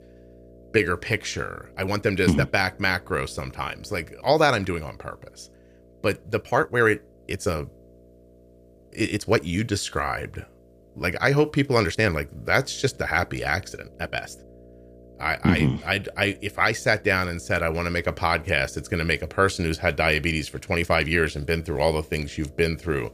bigger picture. I want them to step mm-hmm. back macro sometimes. Like all that I'm doing on purpose. But the part where it it's a it, it's what you described. Like I hope people understand. Like that's just a happy accident at best. I mm-hmm. I, I, I if I sat down and said I want to make a podcast, it's gonna make a person who's had diabetes for 25 years and been through all the things you've been through